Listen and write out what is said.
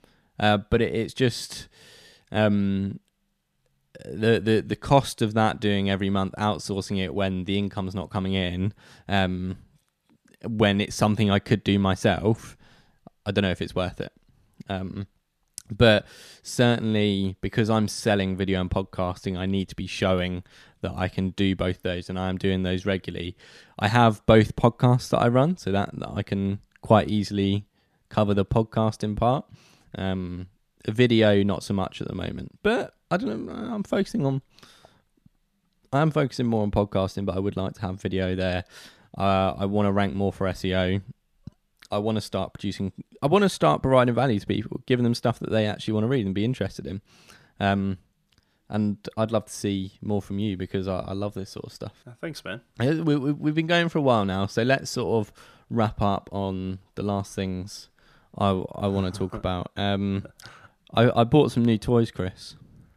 but it, it's just um, the the the cost of that doing every month outsourcing it when the income's not coming in, um, when it's something I could do myself. I don't know if it's worth it, um, but certainly because I'm selling video and podcasting, I need to be showing that I can do both those and I'm doing those regularly. I have both podcasts that I run so that, that I can quite easily cover the podcasting part. Um, video, not so much at the moment, but I don't know. I'm focusing on I'm focusing more on podcasting, but I would like to have video there. Uh, I want to rank more for SEO I want to start producing I want to start providing value to people giving them stuff that they actually want to read and be interested in. Um and I'd love to see more from you because I, I love this sort of stuff. Thanks man. We have we, been going for a while now so let's sort of wrap up on the last things I, I want to talk about. Um I, I bought some new toys Chris.